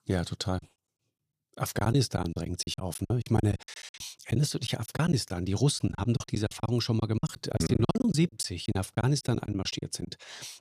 Ja, total. Afghanistan drängt sich auf, ne? Ich meine, erinnerst du dich Afghanistan, die Russen haben doch diese Erfahrung schon mal gemacht, als mhm. die 79 in Afghanistan einmarschiert sind.